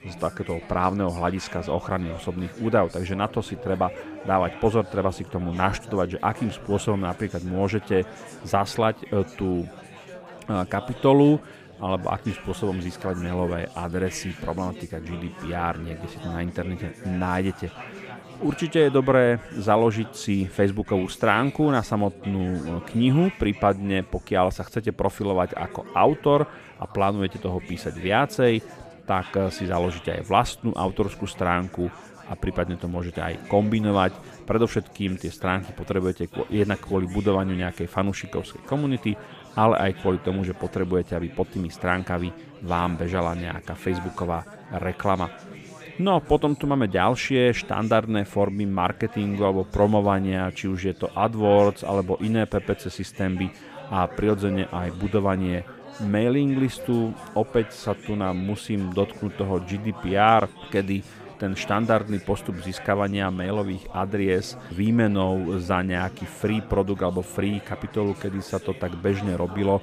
z takéto právneho hľadiska, z ochrany osobných údajov. Takže na to si treba dávať pozor, treba si k tomu naštudovať, že akým spôsobom napríklad môžete zaslať tú kapitolu, alebo akým spôsobom získavať mailové adresy, problematika GDPR, niekde si to na internete nájdete. Určite je dobré založiť si Facebookovú stránku na samotnú knihu, prípadne pokiaľ sa chcete profilovať ako autor a plánujete toho písať viacej, tak si založite aj vlastnú autorskú stránku a prípadne to môžete aj kombinovať. Predovšetkým tie stránky potrebujete jednak kvôli budovaniu nejakej fanúšikovskej komunity ale aj kvôli tomu, že potrebujete, aby pod tými stránkami vám bežala nejaká facebooková reklama. No a potom tu máme ďalšie štandardné formy marketingu alebo promovania, či už je to AdWords alebo iné PPC systémy a prirodzene aj budovanie mailing listu, opäť sa tu nám musím dotknúť toho GDPR, kedy ten štandardný postup získavania mailových adries výmenou za nejaký free produkt alebo free kapitolu, kedy sa to tak bežne robilo,